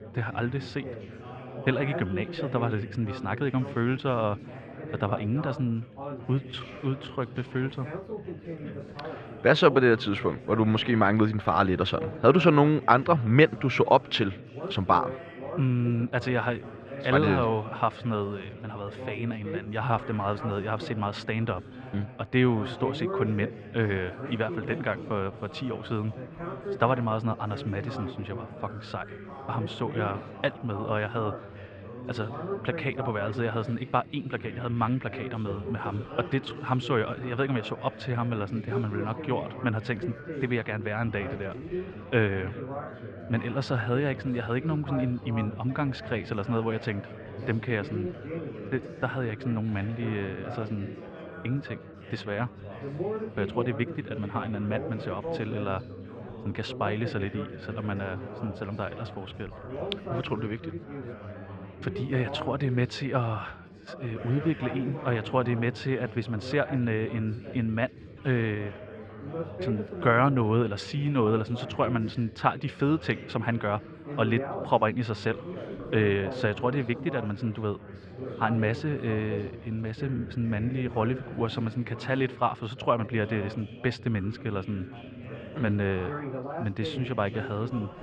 det har jeg aldrig set. Heller ikke i gymnasiet. Der var det sådan, vi snakkede ikke om følelser, og, og der var ingen, der sådan... Udtry- udtrykte følelser. Hvad så på det her tidspunkt, hvor du måske manglede din far lidt og sådan? Havde du så nogle andre mænd, du så op til som barn? Mm, altså, jeg har, så alle det. har jo haft sådan noget, man har været fan af en eller anden. Jeg har haft det meget sådan noget, jeg har set meget stand-up. Mm. Og det er jo stort set kun mænd, øh, i hvert fald dengang for, for 10 år siden. Så der var det meget sådan noget, Anders Madison, synes jeg var fucking sej. Og ham så jeg alt med, og jeg havde, altså, Plakater på værelset. Jeg havde sådan ikke bare en plakat. Jeg havde mange plakater med med ham. Og det ham så jeg. Jeg ved ikke om jeg så op til ham eller sådan. Det har man vel nok gjort. men har tænkt sådan, det vil jeg gerne være en dag det der. Øh. Men ellers så havde jeg ikke sådan. Jeg havde ikke nogen sådan, i, i min omgangskreds eller sådan noget, hvor jeg tænkte, dem kan jeg sådan. Det, der havde jeg ikke sådan nogen mandlige altså sådan ingenting desværre. For jeg tror det er vigtigt at man har en eller anden mand man ser op til eller sådan kan spejle sig lidt i selvom man er sådan selvom der er forskel. Hvorfor tror du det er vigtigt? fordi og jeg tror det er med til at øh, udvikle en og jeg tror det er med til at hvis man ser en øh, en en mand øh, sådan gøre noget eller sige noget eller sådan, så tror jeg man sådan, tager de fede ting som han gør og lidt propper ind i sig selv. Øh, så jeg tror det er vigtigt at man sådan du ved, har en masse øh, en masse sådan mandlige rollefigurer som man sådan kan tage lidt fra, for så tror jeg man bliver det sådan bedste menneske eller sådan mm. men, øh, men det synes jeg bare ikke jeg havde sådan,